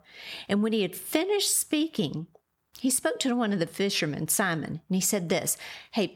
And when he had finished speaking, he spoke to one of the fishermen, Simon, and he said this, Hey,